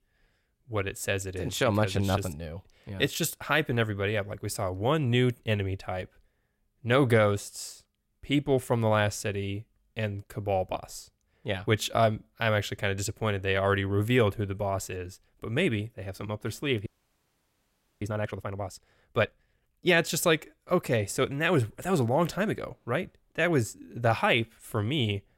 what it says it, it didn't is. show much and nothing it's just, new. Yeah. It's just hyping everybody up. Like we saw one new enemy type, no ghosts, people from the last city, and cabal boss. Yeah. Which I'm I'm actually kind of disappointed they already revealed who the boss is. But maybe they have something up their sleeve. He's not actually the final boss. But yeah, it's just like, okay, so and that was that was a long time ago, right? That was the hype for me